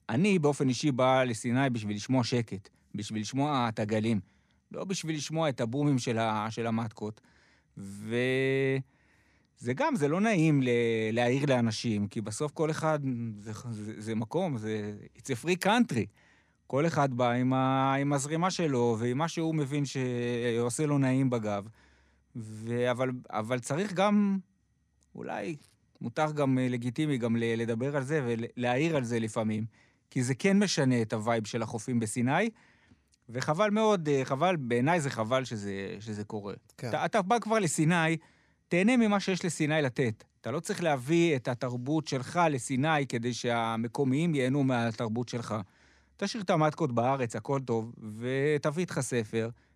אני באופן אישי בא לסיני בשביל לשמוע שקט, בשביל לשמוע תגלים. לא בשביל לשמוע את הבומים של, ה... של המטקות. וזה גם, זה לא נעים ל... להעיר לאנשים, כי בסוף כל אחד, זה, זה מקום, זה... It's a free country. כל אחד בא עם, ה... עם הזרימה שלו ועם מה שהוא מבין שעושה לו נעים בגב. ו... אבל... אבל צריך גם, אולי מותר גם לגיטימי גם לדבר על זה ולהעיר על זה לפעמים, כי זה כן משנה את הווייב של החופים בסיני. וחבל מאוד, חבל, בעיניי זה חבל שזה, שזה קורה. כן. אתה, אתה בא כבר לסיני, תהנה ממה שיש לסיני לתת. אתה לא צריך להביא את התרבות שלך לסיני כדי שהמקומיים ייהנו מהתרבות שלך. תשאיר את המטקות בארץ, הכל טוב, ותביא איתך ספר,